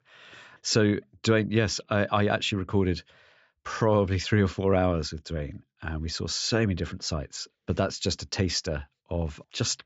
so duane yes i, I actually recorded probably three or four hours with Dwayne, and we saw so many different sites but that's just a taster of just